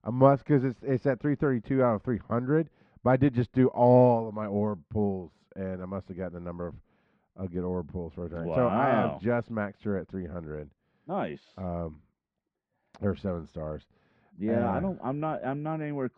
I must because it's it's at 332 out of 300. But I did just do all of my orb pulls, and I must have gotten a number of I'll get orb pulls for her. Wow. So I have just maxed her at 300. Nice. Um, or seven stars yeah uh, i don't i'm not i'm not anywhere